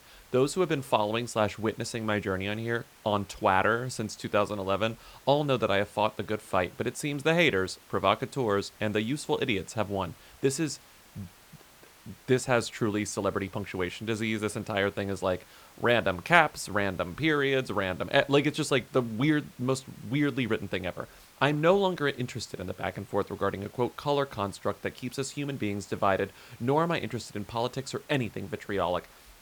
those who have been following slash witnessing my journey on here on twitter since 2011 all know that i have fought the good fight but it seems the haters provocateurs and the useful idiots have won this is this has truly celebrity punctuation disease. This entire thing is like random caps, random periods, random. Et- like, it's just like the weird, most weirdly written thing ever. I'm no longer interested in the back and forth regarding a quote color construct that keeps us human beings divided, nor am I interested in politics or anything vitriolic.